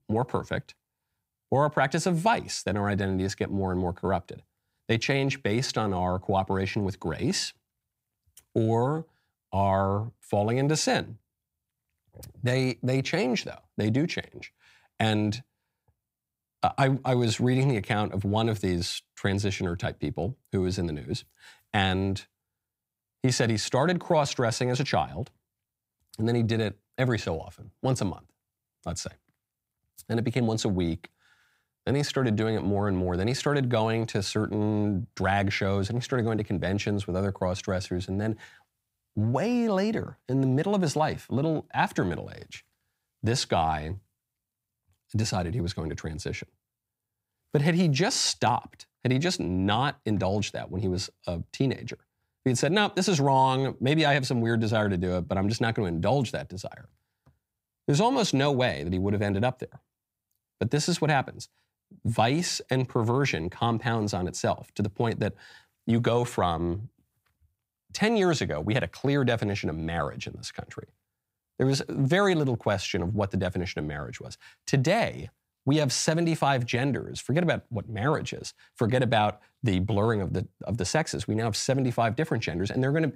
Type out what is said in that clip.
more perfect, or our practice of vice, then our identities get more and more corrupted. They change based on our cooperation with grace, or our falling into sin. They they change though. They do change, and. I, I was reading the account of one of these transitioner type people who was in the news and he said he started cross-dressing as a child and then he did it every so often once a month let's say and it became once a week then he started doing it more and more then he started going to certain drag shows and he started going to conventions with other cross-dressers and then way later in the middle of his life a little after middle age this guy decided he was going to transition but had he just stopped had he just not indulged that when he was a teenager he had said no this is wrong maybe i have some weird desire to do it but i'm just not going to indulge that desire there's almost no way that he would have ended up there but this is what happens vice and perversion compounds on itself to the point that you go from 10 years ago we had a clear definition of marriage in this country there was very little question of what the definition of marriage was. Today, we have 75 genders. Forget about what marriage is. Forget about the blurring of the, of the sexes. We now have 75 different genders, and they're going to